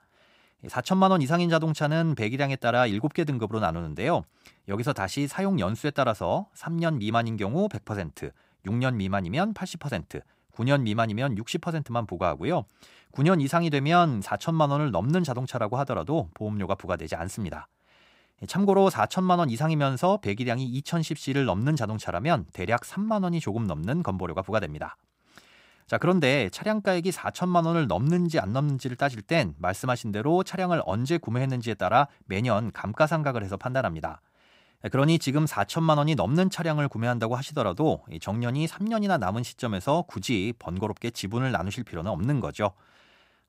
4천만 원 이상인 자동차는 배기량에 따라 7개 등급으로 나누는데요. 여기서 다시 사용 연수에 따라서 3년 미만인 경우 100%, 6년 미만이면 80%, 9년 미만이면 60%만 부과하고요. 9년 이상이 되면 4천만 원을 넘는 자동차라고 하더라도 보험료가 부과되지 않습니다. 참고로 4천만 원 이상이면서 배기량이 2010C를 넘는 자동차라면 대략 3만 원이 조금 넘는 건보료가 부과됩니다. 자, 그런데 차량가액이 4천만 원을 넘는지 안 넘는지를 따질 땐 말씀하신 대로 차량을 언제 구매했는지에 따라 매년 감가상각을 해서 판단합니다. 그러니 지금 4천만 원이 넘는 차량을 구매한다고 하시더라도 정년이 3년이나 남은 시점에서 굳이 번거롭게 지분을 나누실 필요는 없는 거죠.